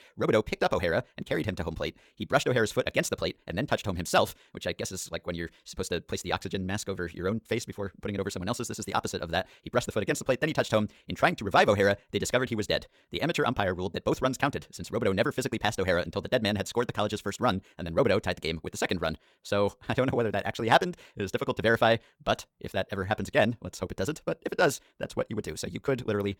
Robido picked up O'Hara and carried him to home plate. He brushed O'Hara's foot against the plate and then touched home himself, which I guess is like when you're supposed to place the oxygen mask over your own face before putting it over someone else's. This is the opposite of that. He brushed the foot against the plate, then he touched home. In trying to revive O'Hara, they discovered he was dead. The amateur umpire ruled that both runs counted, since Robito never physically passed O'Hara until the dead man had scored the college's first run, and then Robito tied the game with the second run so i don't know whether that actually happened. it's difficult to verify, but if that ever happens again, let's hope it doesn't. but if it does, that's what you would do. so you could literally